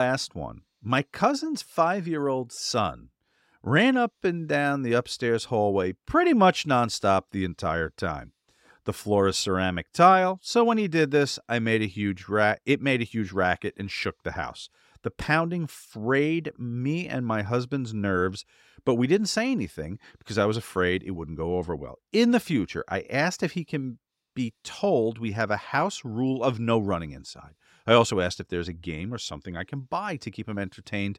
one. My cousin's 5-year-old son ran up and down the upstairs hallway pretty much nonstop the entire time the floor is ceramic tile so when he did this i made a huge ra- it made a huge racket and shook the house the pounding frayed me and my husband's nerves but we didn't say anything because i was afraid it wouldn't go over well in the future i asked if he can be told we have a house rule of no running inside i also asked if there's a game or something i can buy to keep him entertained